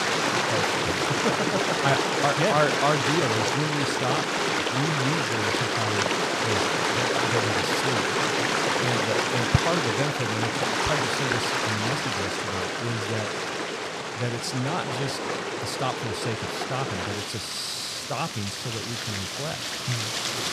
fell asleep. I, our, yeah. our, our deal is when we stop, we usually are so tired. Yeah. that that we just sleep. And the and part of the benefit, and I tr- tried to say this in the message yesterday, is that that it's not just a stop for the sake of stopping, but it's a stopping so that we can reflect, mm. uh,